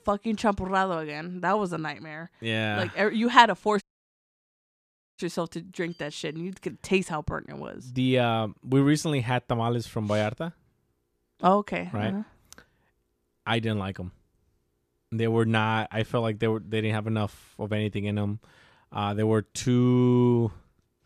fucking champurrado again. That was a nightmare. Yeah, like er, you had to force yourself to drink that shit, and you could taste how burnt it was. The uh, we recently had tamales from Boyarta. Oh, okay. Right. Uh-huh. I didn't like them. They were not. I felt like they were. They didn't have enough of anything in them. Uh, they were too.